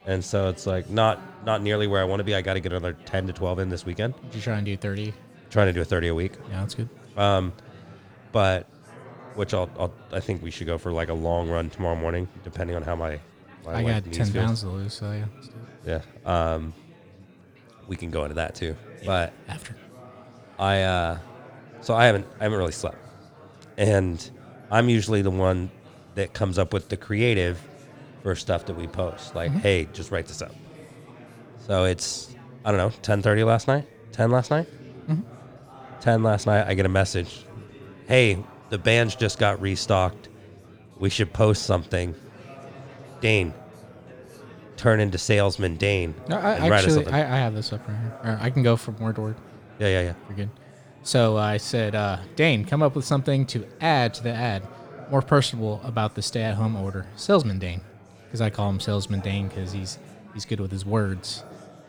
And so it's like not not nearly where I want to be. I gotta get another ten to twelve in this weekend. do you try and do thirty? Trying to do a thirty a week. Yeah, that's good. Um but which I'll I'll I think we should go for like a long run tomorrow morning, depending on how my feel. My I got ten feels. pounds to lose, so yeah, let's do it. Yeah. Um we can go into that too. Yeah, but after I uh so I haven't, I haven't really slept. And I'm usually the one that comes up with the creative for stuff that we post. Like, mm-hmm. hey, just write this up. So it's, I don't know, 10.30 last night? 10 last night? Mm-hmm. 10 last night, I get a message. Hey, the band's just got restocked. We should post something. Dane, turn into salesman Dane. No, I, actually, the- I, I have this up right here. All right, I can go from word to word. Yeah, yeah, yeah. So I said, uh, Dane, come up with something to add to the ad more personal about the stay at home order. Salesman Dane, because I call him Salesman Dane because he's he's good with his words.